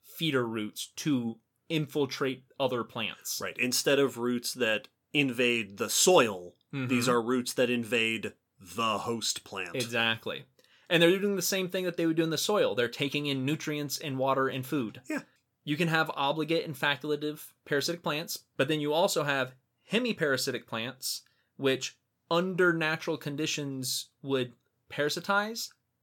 feeder roots to infiltrate other plants. Right. Instead of roots that invade the soil, mm-hmm. these are roots that invade the host plant. Exactly. And they're doing the same thing that they would do in the soil. They're taking in nutrients and water and food. Yeah. You can have obligate and facultative parasitic plants, but then you also have hemiparasitic plants, which under natural conditions would parasitize,